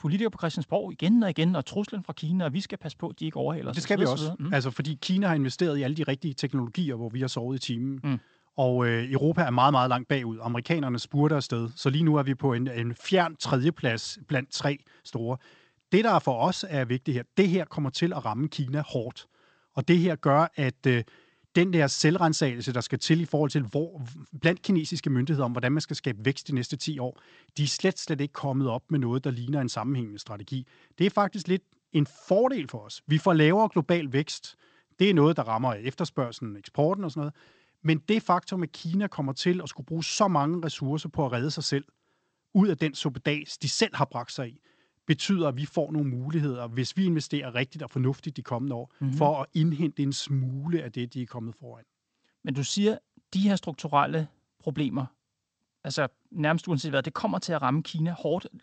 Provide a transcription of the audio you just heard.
på Christiansborg igen og igen og truslen fra Kina, og vi skal passe på, at de ikke overhaler os. Det skal os, vi også, og mm. altså, fordi Kina har investeret i alle de rigtige teknologier, hvor vi har sovet i timen. Mm og Europa er meget, meget langt bagud. Amerikanerne spurgte afsted, så lige nu er vi på en, en fjern tredjeplads blandt tre store. Det, der for os er vigtigt her, det her kommer til at ramme Kina hårdt. Og det her gør, at øh, den der selvrensagelse, der skal til i forhold til, hvor blandt kinesiske myndigheder om, hvordan man skal skabe vækst de næste 10 år, de er slet, slet ikke kommet op med noget, der ligner en sammenhængende strategi. Det er faktisk lidt en fordel for os. Vi får lavere global vækst. Det er noget, der rammer efterspørgselen, eksporten og sådan noget. Men det faktum, at Kina kommer til at skulle bruge så mange ressourcer på at redde sig selv ud af den sobdas, de selv har bragt sig i, betyder, at vi får nogle muligheder, hvis vi investerer rigtigt og fornuftigt de kommende år, mm-hmm. for at indhente en smule af det, de er kommet foran. Men du siger, de her strukturelle problemer, altså nærmest uanset hvad, det kommer til at ramme Kina hårdt.